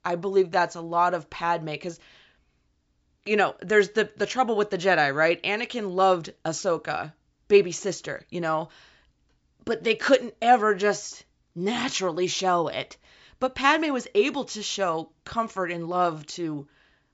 I believe that's a lot of Padme cuz you know, there's the the trouble with the Jedi, right? Anakin loved Ahsoka, baby sister, you know, but they couldn't ever just naturally show it. But Padme was able to show comfort and love to